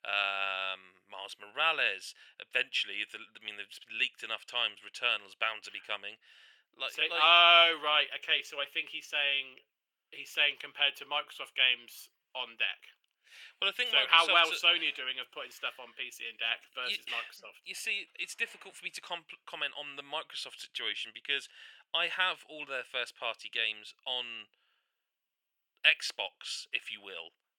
Mars um, Morales. Eventually, if the, I mean, they've leaked enough times. Returnals bound to be coming. Like, so, like- oh, right. Okay. So I think he's saying he's saying compared to Microsoft games on deck well i think so how well sony are doing of putting stuff on pc and deck versus you, microsoft you see it's difficult for me to com- comment on the microsoft situation because i have all their first party games on xbox if you will